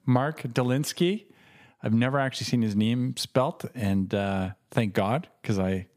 Mark Delinsky. I've never actually seen his name spelt, and uh, thank God, because I